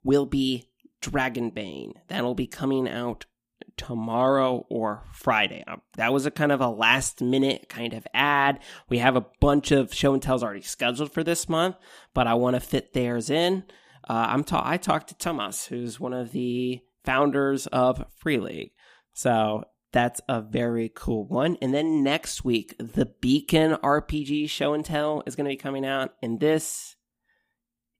will be Dragon Bane that will be coming out. Tomorrow or Friday. That was a kind of a last minute kind of ad. We have a bunch of show and tells already scheduled for this month, but I want to fit theirs in. Uh, I'm ta- I talked to Thomas, who's one of the founders of Free League. So that's a very cool one. And then next week, the Beacon RPG show and tell is going to be coming out, and this